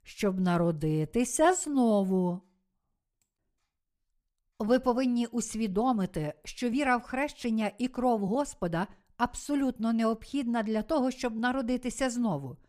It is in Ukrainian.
щоб народитися знову? Ви повинні усвідомити, що віра в хрещення і кров Господа абсолютно необхідна для того, щоб народитися знову.